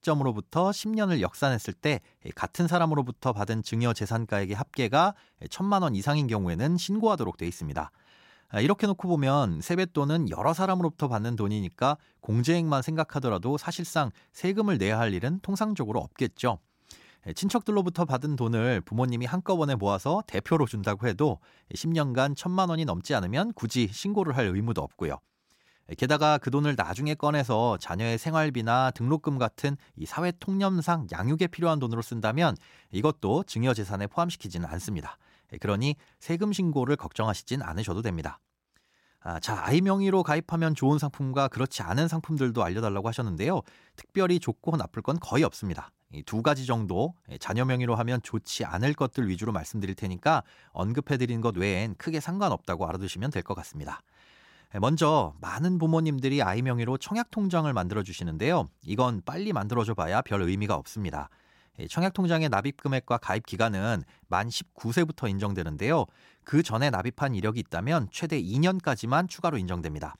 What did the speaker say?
10년을 역산했을 때 같은 사람으로부터 받은 증여 재산가액의 합계가 1천만 원 이상인 경우에는 신고하도록 되어 있습니다. 이렇게 놓고 보면 세뱃돈은 여러 사람으로부터 받는 돈이니까 공제액만 생각하더라도 사실상 세금을 내야 할 일은 통상적으로 없겠죠. 친척들로부터 받은 돈을 부모님이 한꺼번에 모아서 대표로 준다고 해도 10년간 천만 원이 넘지 않으면 굳이 신고를 할 의무도 없고요. 게다가 그 돈을 나중에 꺼내서 자녀의 생활비나 등록금 같은 이 사회통념상 양육에 필요한 돈으로 쓴다면 이것도 증여재산에 포함시키지는 않습니다. 그러니 세금 신고를 걱정하시진 않으셔도 됩니다. 아, 자, 아이 명의로 가입하면 좋은 상품과 그렇지 않은 상품들도 알려달라고 하셨는데요, 특별히 좋고 나쁠 건 거의 없습니다. 이두 가지 정도 자녀 명의로 하면 좋지 않을 것들 위주로 말씀드릴 테니까 언급해 드린 것 외엔 크게 상관없다고 알아두시면 될것 같습니다. 먼저 많은 부모님들이 아이 명의로 청약 통장을 만들어 주시는데요, 이건 빨리 만들어줘봐야 별 의미가 없습니다. 청약통장의 납입금액과 가입기간은 만 19세부터 인정되는데요 그 전에 납입한 이력이 있다면 최대 2년까지만 추가로 인정됩니다